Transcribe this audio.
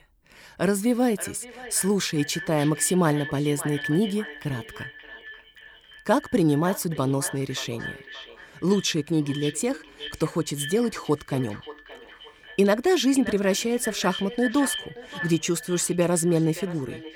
Развивайтесь, слушая и читая максимально полезные книги кратко. Как принимать судьбоносные решения? Лучшие книги для тех, кто хочет сделать ход конем. Иногда жизнь превращается в шахматную доску, где чувствуешь себя разменной фигурой.